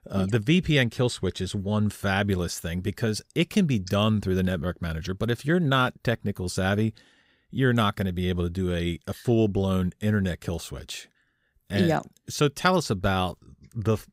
yeah. The VPN kill switch is one fabulous thing because it can be done through the network manager. But if you're not technical savvy, you're not going to be able to do a, a full blown internet kill switch. And yeah. so, tell us about the f-